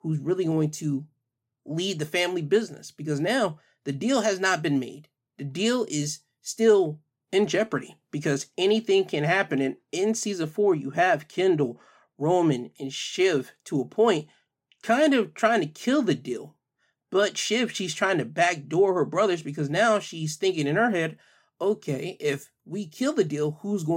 who's really going to lead the family business. Because now the deal has not been made, the deal is still in jeopardy because anything can happen. And in season four, you have Kendall, Roman, and Shiv to a point kind of trying to kill the deal. But Shiv, she's trying to backdoor her brothers because now she's thinking in her head, okay, if we kill the deal, who's